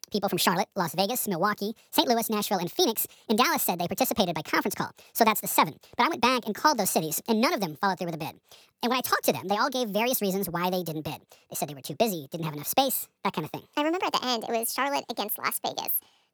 people from Charlotte, Las Vegas, Milwaukee, St. Louis, Nashville, and Phoenix. And Dallas said they participated by conference call. So, that's the seven. But I went back and called those cities, and none of them followed through with a bid. And when I talked to them, they all gave various reasons why they didn't bid. They said they were too busy, didn't have enough space, that kind of thing. I remember at the end, it was Charlotte against Las Vegas.